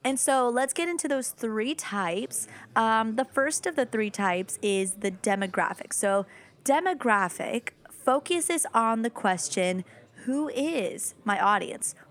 and so let's get into those three types. Um, the first of the three types is the demographic. So, demographic focuses on the question. Who is my audience?